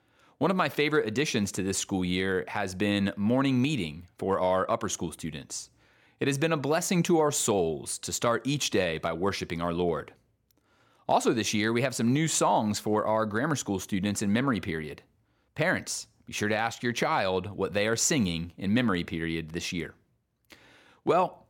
One of my favorite additions to this school year has been morning meeting for our upper school students. It has been a blessing to our souls to start each day by worshiping our Lord. Also, this year, we have some new songs for our grammar school students in memory period. Parents, be sure to ask your child what they are singing in memory period this year. Well,